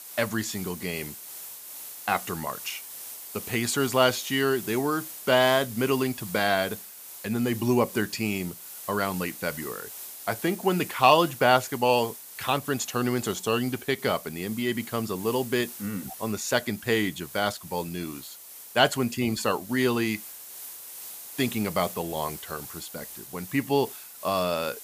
every single game after march the pacers last year they were bad middling to bad and then they blew up their team around late february I think when the college basketball conference tournaments are starting to pick up, and the NBA becomes a little bit mm. on the second page of basketball news, that's when teams start really thinking about the long term perspective. When people, uh,